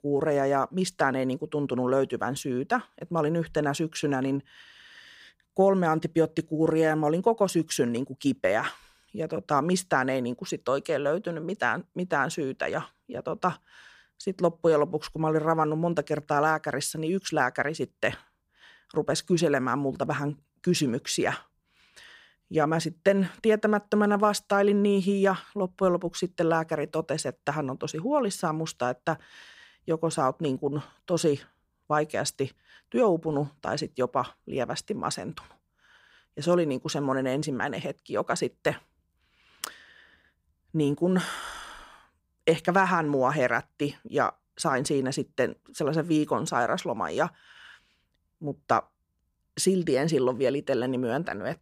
ja mistään ei niinku tuntunut löytyvän syytä. Et mä olin yhtenä syksynä niin kolme antibioottikuuria ja mä olin koko syksyn niinku kipeä. Ja tota, mistään ei niinku sit oikein löytynyt mitään, mitään, syytä. Ja, ja tota, sit loppujen lopuksi, kun mä olin ravannut monta kertaa lääkärissä, niin yksi lääkäri sitten rupesi kyselemään multa vähän kysymyksiä, ja mä sitten tietämättömänä vastailin niihin ja loppujen lopuksi sitten lääkäri totesi, että hän on tosi huolissaan musta, että joko sä oot niin kun tosi vaikeasti työupunut tai sitten jopa lievästi masentunut. Ja se oli niin kuin semmoinen ensimmäinen hetki, joka sitten niin kun ehkä vähän mua herätti ja sain siinä sitten sellaisen viikon sairasloman, ja, mutta silti en silloin vielä itselleni